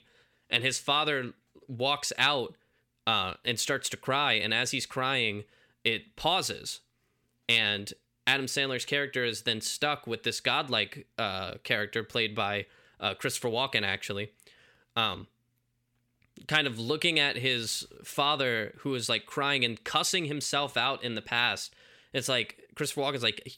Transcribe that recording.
And his father walks out uh and starts to cry and as he's crying it pauses. And Adam Sandler's character is then stuck with this godlike uh character played by uh Christopher Walken actually. Um kind of looking at his father who is like crying and cussing himself out in the past. It's like Christopher Walker's like,